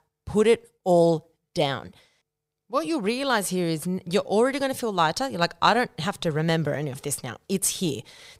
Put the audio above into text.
put it all down what you realize here is you're already going to feel lighter you're like i don't have to remember any of this now it's here